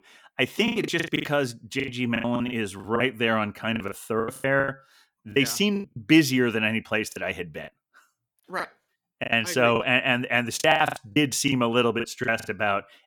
I think mm-hmm. it's just because JG Mellon is right there on kind of a thoroughfare. They yeah. seem busier than any place that I had been. Right. And I so, and, and and the staffs did seem a little bit stressed about